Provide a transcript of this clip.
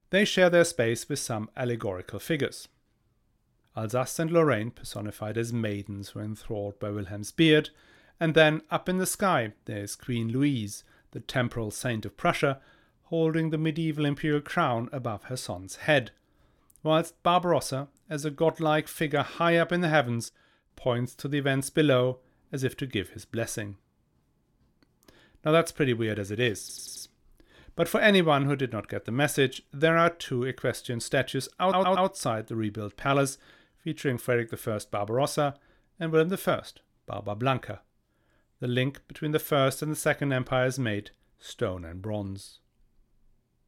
They share their space with some allegorical figures Alsace and Lorraine, personified as maidens, were enthralled by Wilhelm's beard, and then up in the sky there is Queen Louise, the temporal saint of Prussia, holding the medieval imperial crown above her son's head. Whilst Barbarossa, as a godlike figure high up in the heavens, points to the events below as if to give his blessing. Now that's pretty weird as it is. But for anyone who did not get the message, there are two equestrian statues outside the rebuilt palace featuring Frederick I Barbarossa and William I Barba Blanca. The link between the First and the Second empires is made stone and bronze.